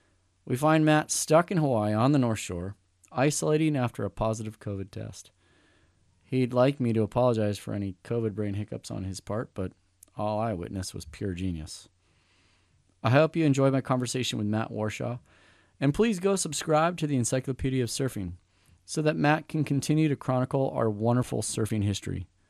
We find Matt stuck in Hawaii on the North Shore, isolating after a positive COVID test. He'd like me to apologize for any COVID brain hiccups on his part, but all I witnessed was pure genius. I hope you enjoy my conversation with Matt Warshaw, and please go subscribe to the Encyclopedia of Surfing so that matt can continue to chronicle our wonderful surfing history.